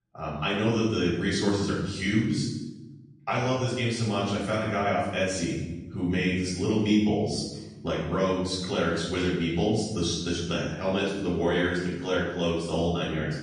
Um, I know that the resources are cubes. I love this game so much. I found a guy off Etsy who makes little meeples, like rogues, clerics, wizard meeples. The, the the helmets for the warriors, the cleric cloaks, the whole nine yards